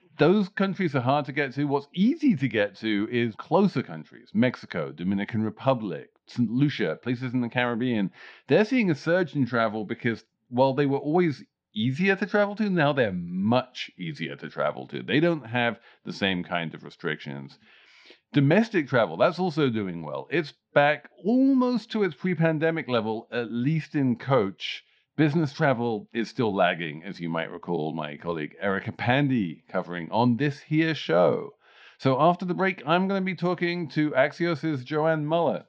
Those countries are hard to get to. What's easy to get to is closer countries Mexico, Dominican Republic, St. Lucia, places in the Caribbean. They're seeing a surge in travel because while they were always easier to travel to, now they're much easier to travel to. They don't have the same kind of restrictions. Domestic travel, that's also doing well. It's back almost to its pre pandemic level, at least in coach. Business travel is still lagging, as you might recall, my colleague Erica Pandy covering on this here show. So, after the break, I'm going to be talking to Axios's Joanne Muller